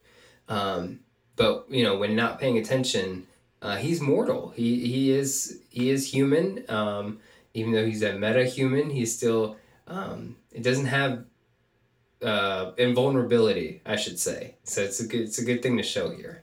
um, but you know when not paying attention, uh, he's mortal. He he is he is human. Um, even though he's a meta human, he's still um it doesn't have uh invulnerability i should say so it's a, good, it's a good thing to show here